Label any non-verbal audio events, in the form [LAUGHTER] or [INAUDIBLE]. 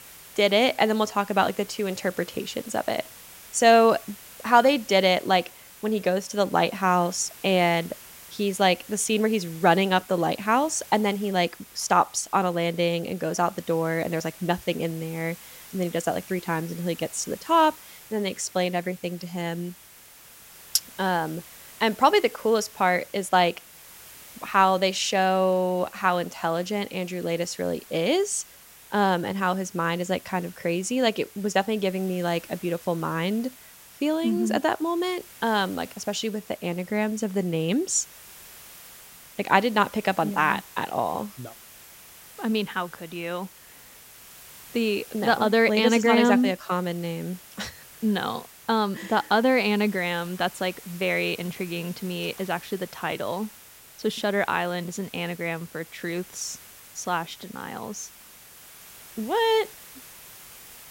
did it, and then we'll talk about like the two interpretations of it. So how they did it, like when he goes to the lighthouse and he's like the scene where he's running up the lighthouse and then he like stops on a landing and goes out the door, and there's like nothing in there. And then he does that like three times until he gets to the top, and then they explained everything to him. Um and probably the coolest part is like how they show how intelligent Andrew Latus really is um, and how his mind is like kind of crazy like it was definitely giving me like a beautiful mind feelings mm-hmm. at that moment um, like especially with the anagrams of the names like I did not pick up on yeah. that at all No I mean how could you The no. the other Lattis anagram is not exactly a common name [LAUGHS] No um, the other anagram that's like very intriguing to me is actually the title so shutter island is an anagram for truths slash denials what